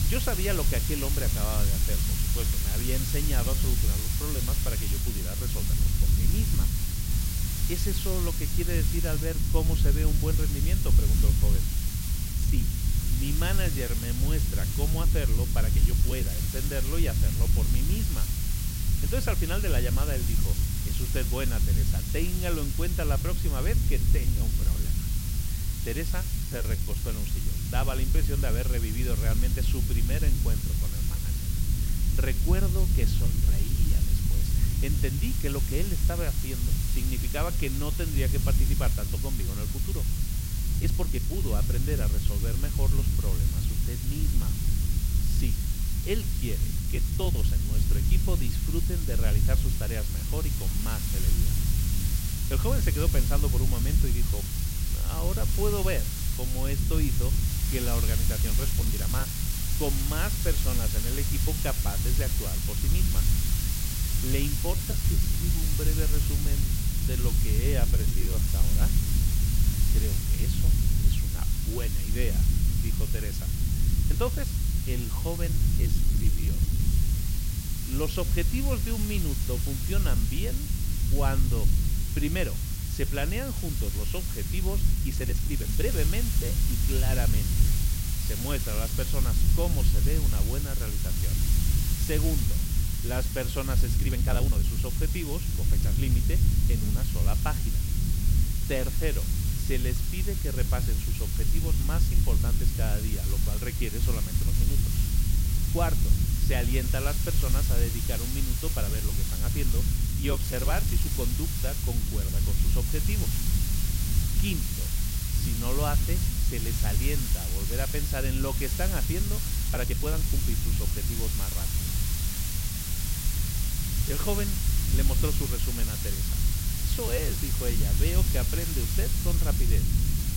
Yo sabía lo que aquel hombre acababa de hacer, por supuesto. Me había enseñado a solucionar los problemas para que yo pudiera resolverlos por mí misma. ¿Es eso lo que quiere decir al ver cómo se ve un buen rendimiento? preguntó el joven. Sí. Mi manager me muestra cómo hacerlo para que yo pueda entenderlo y hacerlo por mí misma. Entonces, al final de la llamada, él dijo Es usted buena, Teresa. Téngalo en cuenta la próxima vez que tenga un problema. Teresa se recostó en un sillón. Daba la impresión de haber revivido realmente su primer encuentro con el manager. Recuerdo que sonreía después. Entendí que lo que él estaba haciendo significaba que no tendría que participar tanto conmigo en el futuro. Es porque pudo aprender a resolver mejor los problemas usted misma. Sí. Él quiere que todos en nuestro equipo disfruten de realizar sus tareas mejor y con más celeridad. El joven se quedó pensando por un momento y dijo Ahora puedo ver cómo esto hizo que la organización respondiera más, con más personas en el equipo capaces de actuar por sí mismas. ¿Le importa si escribo un breve resumen de lo que he aprendido hasta ahora? Creo que eso es una buena idea, dijo Teresa. Entonces el joven escribió Los objetivos de un minuto funcionan bien cuando Primero, se planean juntos los objetivos y se describen brevemente y claramente. Se muestra a las personas cómo se ve una buena realización. Segundo, las personas escriben cada uno de sus objetivos, con fechas límite, en una sola página. Tercero, se les pide que repasen sus objetivos más importantes cada día, lo cual requiere solamente unos minutos cuarto, se alienta a las personas a dedicar un minuto para ver lo que están haciendo y observar si su conducta concuerda con sus objetivos. quinto, si no lo hace, se les alienta a volver a pensar en lo que están haciendo para que puedan cumplir sus objetivos más rápido. El joven le mostró su resumen a Teresa. Eso es, dijo ella, veo que aprende usted con rapidez.